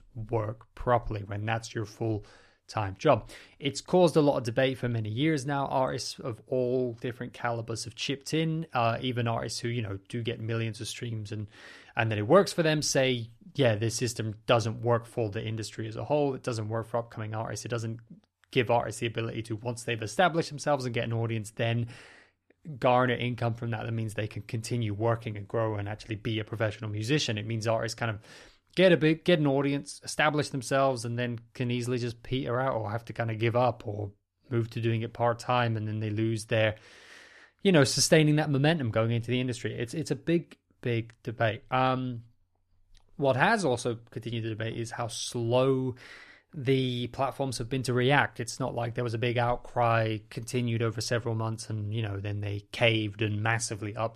work properly when that's your full. Time job. It's caused a lot of debate for many years now. Artists of all different calibers have chipped in. Uh, even artists who you know do get millions of streams and and that it works for them say, yeah, this system doesn't work for the industry as a whole. It doesn't work for upcoming artists. It doesn't give artists the ability to once they've established themselves and get an audience, then garner income from that. That means they can continue working and grow and actually be a professional musician. It means artists kind of. Get a bit, get an audience, establish themselves, and then can easily just peter out, or have to kind of give up, or move to doing it part time, and then they lose their, you know, sustaining that momentum going into the industry. It's it's a big, big debate. Um, what has also continued the debate is how slow the platforms have been to react. It's not like there was a big outcry, continued over several months, and you know, then they caved and massively